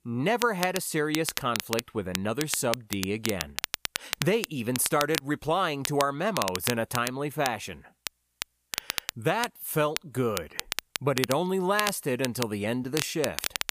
never had a serious conflict with another Sub D again. They even started replying to our memos in a timely fashion. That felt good, but it only lasted until the end of the shift.